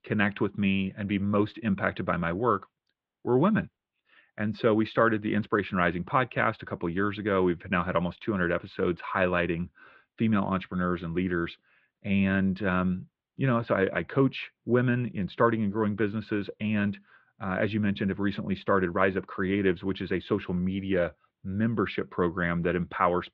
connect with me, and be most impacted by my work, were women. And so we started the Inspiration Rising podcast a couple of years ago. We've now had almost 200 episodes highlighting female entrepreneurs and leaders. And, um, you know so I, I coach women in starting and growing businesses and uh, as you mentioned have recently started rise up creatives which is a social media membership program that empowers